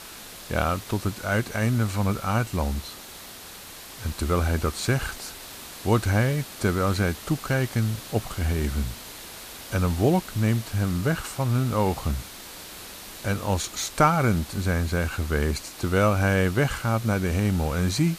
ja, tot het uiteinde van het aardland. En terwijl hij dat zegt, wordt hij, terwijl zij toekijken, opgeheven. En een wolk neemt hem weg van hun ogen. En als starend zijn zij geweest, terwijl hij weggaat naar de hemel. En zie,